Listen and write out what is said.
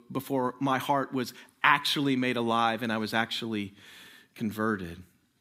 before my heart was actually made alive and I was actually converted.